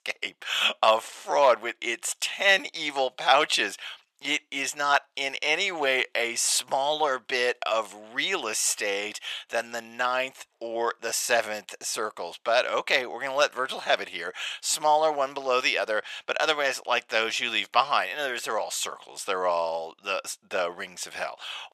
of fraud with its 10 evil pouches, it is not in any way a smaller bit of real estate than the ninth or the seventh circles. But okay, we're going to let Virgil have it here. Smaller one below the other, but otherwise, like those you leave behind. In other words, they're all circles, they're all the, the rings of hell.